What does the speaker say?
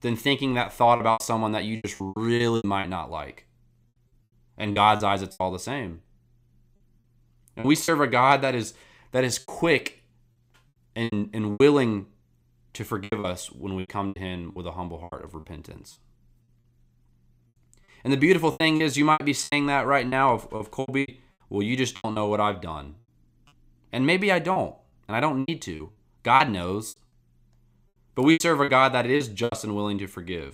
than thinking that thought about someone that you just really might not like in god's eyes it's all the same and we serve a god that is that is quick and and willing to forgive us when we come to Him with a humble heart of repentance. And the beautiful thing is, you might be saying that right now of, of Colby, well, you just don't know what I've done. And maybe I don't, and I don't need to. God knows. But we serve a God that is just and willing to